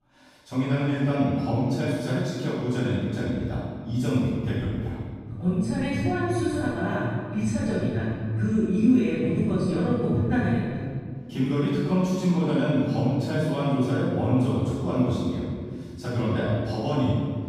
정의당은 일단 검찰 수사를 지켜보자는 입장입니다. 이정미 대표입니다. 검찰의 소환 수사가 일차적이다. 그 이후에 모든 것은 열어놓고 판단하겠다. 김건희 특검 추진보다는 검찰 소환 조사를 먼저 촉구한 것인데요. 자, 그런데 법원이